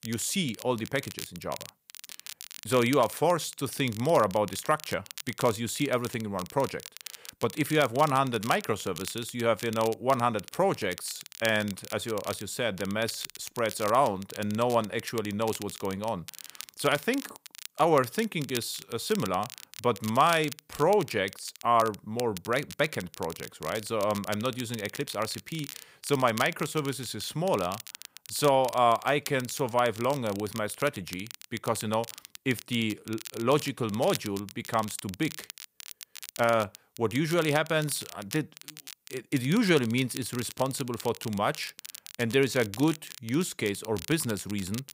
you see all the packages in Java. So, you are forced to think more about the structure because you see everything in one project. But if you have 100 microservices, you have you know 100 projects, and as you, as you said, the mess spreads around, and no one actually knows what's going on. So I think our thinking is similar, but my projects are more back-end projects, right? So um, I'm not using Eclipse RCP. So my microservices is smaller, so uh, I can survive longer with my strategy, because you know, if the logical module becomes too big. Uh, what usually happens, it usually means it's responsible for too much, and there is a good use case or business reason